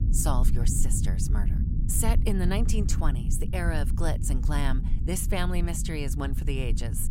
solve your sister's murder. Set in the 1920s, the era of glitz and glam, this family mystery is one for the ages.